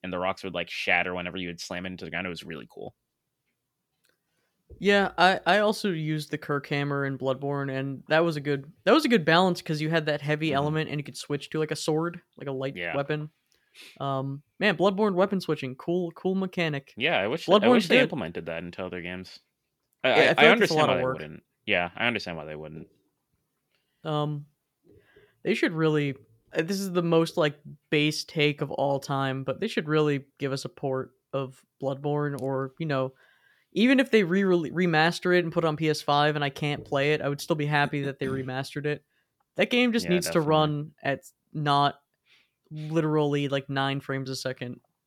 and the rocks would like shatter whenever you would slam it into the ground. It was really cool. Yeah, I I also used the Kirk hammer and Bloodborne, and that was a good that was a good balance because you had that heavy element and you could switch to like a sword, like a light yeah. weapon. Um, man, Bloodborne weapon switching, cool cool mechanic. Yeah, I wish, the, I wish they did. implemented that into other games. I, yeah, I, I, I like understand a lot why they wouldn't. Yeah, I understand why they wouldn't. Um, they should really this is the most like base take of all time, but they should really give us a port of Bloodborne or you know. Even if they remaster it and put it on PS5, and I can't play it, I would still be happy that they remastered it. That game just yeah, needs definitely. to run at not literally like nine frames a second.